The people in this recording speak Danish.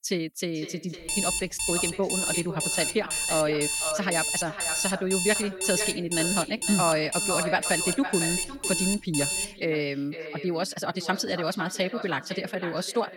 til, til, til din, din opvækst både gennem bogen og det du har fortalt her og øh, så, har jeg, altså, så har du jo virkelig taget skeen i den anden hånd ikke? Mm. Og, øh, og gjort i hvert fald det du kunne for dine piger øh, og det er jo også altså, og det, samtidig er det jo også meget tabubelagt så derfor er det jo også stort